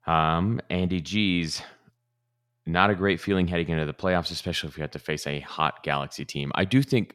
Um, Andy G's not a great feeling heading into the playoffs, especially if you have to face a hot Galaxy team. I do think,